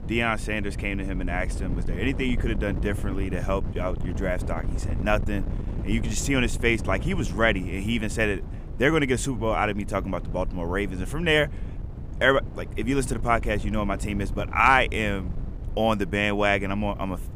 Deion Sanders came to him and asked him, "Was there anything you could have done differently to help out your draft stock?" He said nothing, and you could just see on his face like he was ready. And he even said it, "They're going to get a Super Bowl out of me." Talking about the Baltimore Ravens, and from there, like if you listen to the podcast, you know what my team is. But I am on the bandwagon i'm a i'm a i am